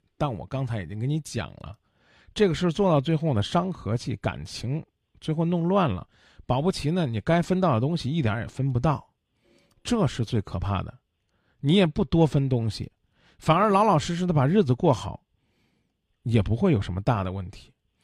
。但我刚才已经跟你讲了，这个事做到最后呢，伤和气，感情最后弄乱了，保不齐呢，你该分到的东西一点也分不到，这是最可怕的。你也不多分东西，反而老老实实的把日子过好，也不会有什么大的问题。